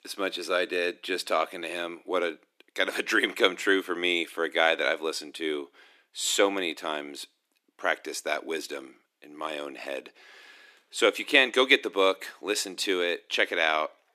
as much as I did just talking to him. What a kind of a dream come true for me, for a guy that I've listened to so many times, practice that wisdom in my own head. So if you can, go get the book, listen to it, check it out.